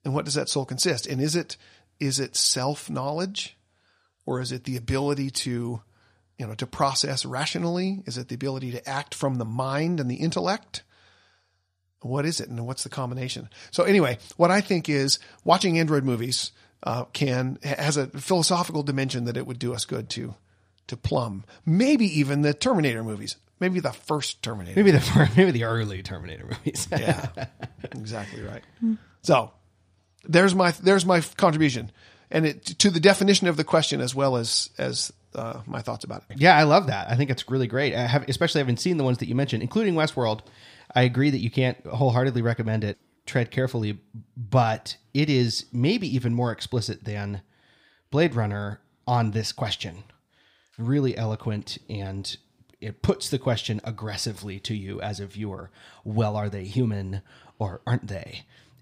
And what does that soul consist? And is it is it self knowledge, or is it the ability to, you know, to process rationally? Is it the ability to act from the mind and the intellect? What is it? And what's the combination? So anyway, what I think is watching Android movies uh, can has a philosophical dimension that it would do us good to to plumb. Maybe even the Terminator movies. Maybe the first Terminator. Movies. Maybe the first, maybe the early Terminator movies. Yeah, exactly right. Hmm. So there's my there's my f- contribution and it t- to the definition of the question as well as as uh, my thoughts about it yeah i love that i think it's really great i have especially having seen the ones that you mentioned including westworld i agree that you can't wholeheartedly recommend it tread carefully but it is maybe even more explicit than blade runner on this question really eloquent and it puts the question aggressively to you as a viewer well are they human or aren't they